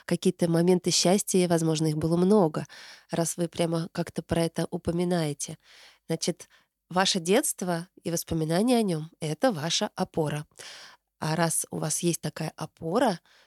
какие-то моменты счастья, возможно, их было много. Раз вы прямо как-то про это упоминаете, значит, ваше детство и воспоминания о нем – это ваша опора. А раз у вас есть такая опора,